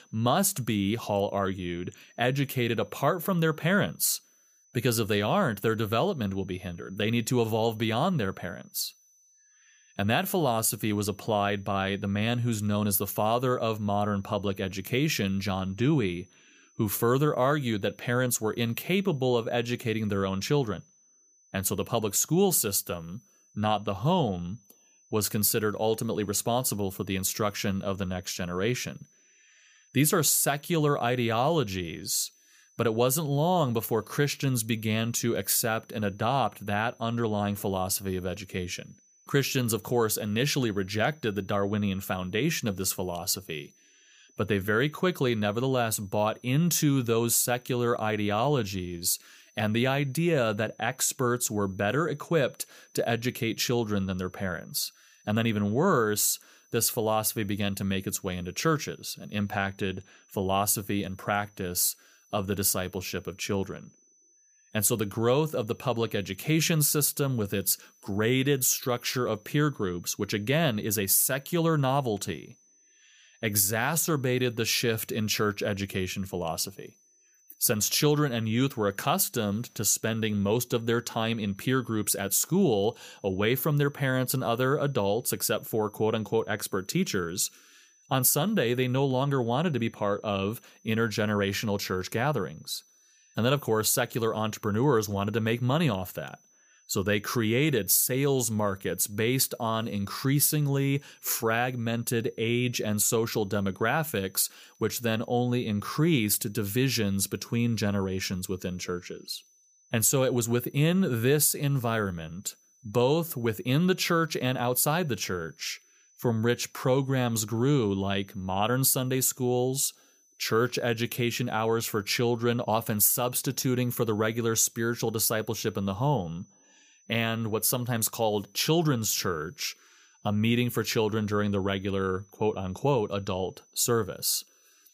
must be, Hall argued, educated apart from their parents. Because if they aren't, their development will be hindered. They need to evolve beyond their parents. And that philosophy was applied by the man who's known as the father of modern public education, John Dewey. Who further argued that parents were incapable of educating their own children. And so the public school system, not the home, was considered ultimately responsible for the instruction of the next generation. These are secular ideologies, but it wasn't long before Christians began to accept and adopt that underlying philosophy of education. Christians, of course, initially rejected the Darwinian foundation of this philosophy. But they very quickly, nevertheless, bought into those secular ideologies and the idea that experts were better equipped to educate children than their parents. And then, even worse, this philosophy began to make its way into churches and impacted philosophy and practice of the discipleship of children. And so, the growth of the public education system with its graded structure of peer groups, which again is a secular novelty. Exacerbated the shift in church education philosophy. Since children and youth were accustomed to spending most of their time in peer groups at school, away from their parents and other adults, except for quote unquote expert teachers, on Sunday they no longer wanted to be part of intergenerational church gatherings. And then, of course, secular entrepreneurs wanted to make money off that. So, they created sales markets based on increasingly fragmented age and social demographics, which then only increased divisions between generations within churches. And so, it was within this environment, both within the church and outside the church, from which programs grew, like modern Sunday schools, church education hours for children, often substituting for the regular spiritual discipleship in the home. And what's sometimes called children's church, a meeting for children during the regular quote unquote adult service.